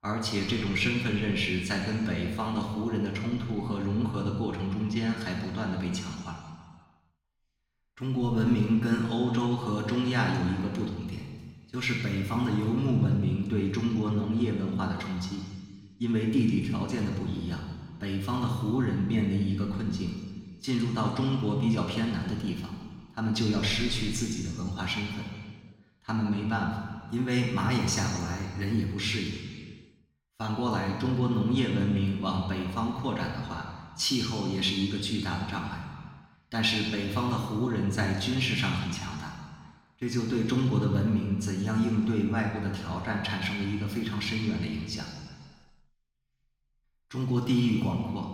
而且，这种身份认识在跟北方的胡人的冲突和融合的过程中间，还不断的被强化。中国文明跟欧洲和中亚有一个不同点，就是北方的游牧文明对中国农业文化的冲击。因为地理条件的不一样，北方的胡人面临一个困境：进入到中国比较偏南的地方，他们就要失去自己的文化身份。他们没办法，因为马也下不来，人也不适应。反过来，中国农业文明往北方扩展的话，气候也是一个巨大的障碍。但是北方的胡人在军事上很强大，这就对中国的文明怎样应对外部的挑战产生了一个非常深远的影响。中国地域广阔